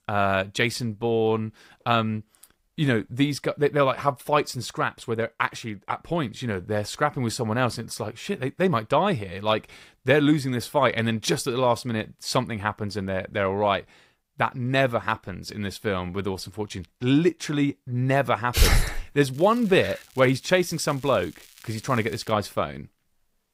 Jason Bourne, um, you know, these guys they, they'll like have fights and scraps where they're actually at points, you know, they're scrapping with someone else, and it's like shit, they, they might die here. Like they're losing this fight, and then just at the last minute something happens and they're they're all right. That never happens in this film with awesome fortune. Literally never happens. there's one bit where he's chasing some bloke because he's trying to get this guy's phone.